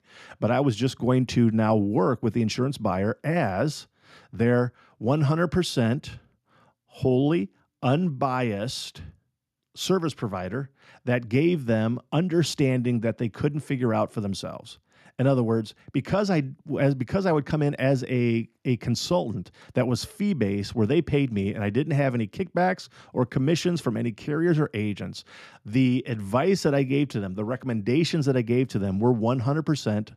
but i was just going to now work with the insurance buyer as their 100% wholly unbiased service provider that gave them understanding that they couldn't figure out for themselves. In other words, because I as because I would come in as a a consultant that was fee-based where they paid me and I didn't have any kickbacks or commissions from any carriers or agents, the advice that I gave to them, the recommendations that I gave to them were